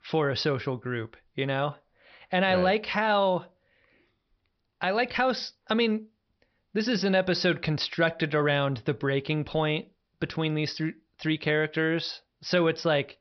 for a social group, you know? And I right. like how, I like how, I mean, this is an episode constructed around the breaking point between these th- three characters. So it's like,